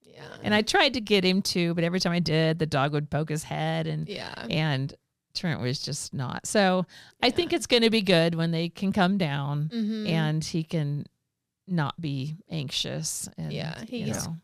Yeah. and i tried to get him to but every time i did the dog would poke his head and yeah. and trent was just not so yeah. i think it's going to be good when they can come down mm-hmm. and he can not be anxious and yeah he's